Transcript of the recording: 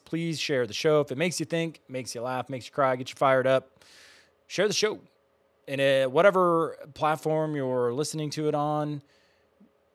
please share the show if it makes you think makes you laugh makes you cry get you fired up share the show and whatever platform you're listening to it on